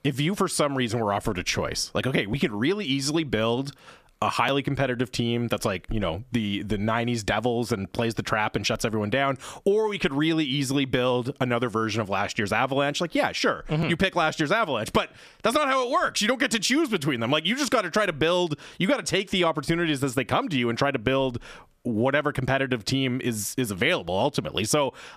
if you for some reason were offered a choice, like okay, we could really easily build a highly competitive team that's like, you know, the the 90s Devils and plays the trap and shuts everyone down, or we could really easily build another version of last year's Avalanche, like yeah, sure, mm-hmm. you pick last year's Avalanche, but that's not how it works. You don't get to choose between them. Like you just got to try to build, you got to take the opportunities as they come to you and try to build whatever competitive team is is available ultimately. So,